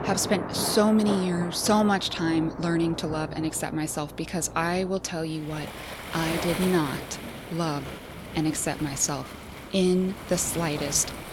have spent so many years so much time learning to love and accept myself because i will tell you what i did not love and accept myself in the slightest